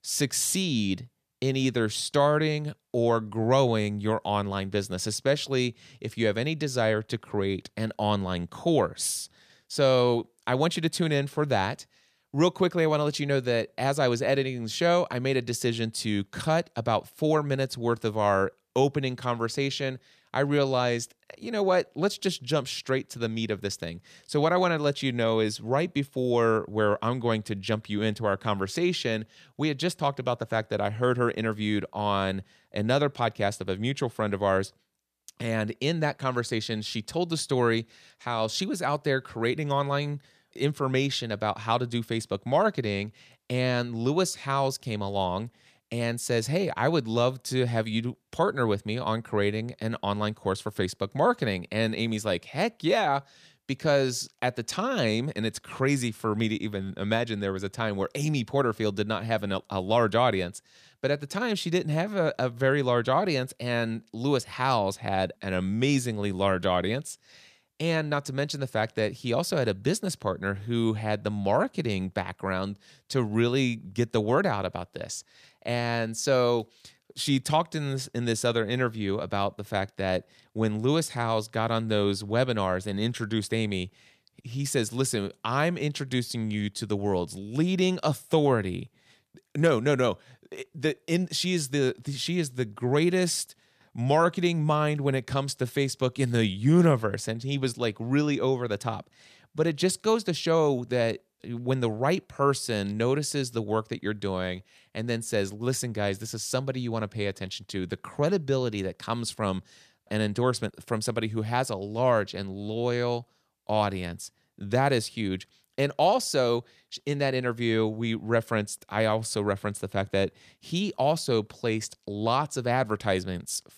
succeed in either starting or growing your online business, especially if you have any desire to create an online course. So I want you to tune in for that. Real quickly, I wanna let you know that as I was editing the show, I made a decision to cut about four minutes worth of our opening conversation. I realized, you know what, let's just jump straight to the meat of this thing. So, what I want to let you know is right before where I'm going to jump you into our conversation, we had just talked about the fact that I heard her interviewed on another podcast of a mutual friend of ours. And in that conversation, she told the story how she was out there creating online information about how to do Facebook marketing, and Lewis Howes came along. And says, Hey, I would love to have you partner with me on creating an online course for Facebook marketing. And Amy's like, Heck yeah. Because at the time, and it's crazy for me to even imagine there was a time where Amy Porterfield did not have an, a large audience, but at the time she didn't have a, a very large audience. And Lewis Howells had an amazingly large audience. And not to mention the fact that he also had a business partner who had the marketing background to really get the word out about this. And so she talked in this in this other interview about the fact that when Lewis Howes got on those webinars and introduced Amy, he says, "Listen, I'm introducing you to the world's leading authority." No, no, no. the in she is the, the she is the greatest marketing mind when it comes to Facebook in the universe. And he was like really over the top. But it just goes to show that, when the right person notices the work that you're doing and then says listen guys this is somebody you want to pay attention to the credibility that comes from an endorsement from somebody who has a large and loyal audience that is huge and also in that interview we referenced I also referenced the fact that he also placed lots of advertisements